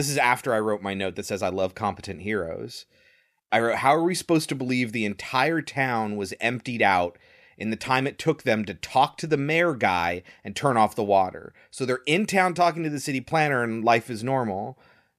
is after I wrote my note that says, I love competent heroes. I wrote, How are we supposed to believe the entire town was emptied out in the time it took them to talk to the mayor guy and turn off the water? So, they're in town talking to the city planner, and life is normal.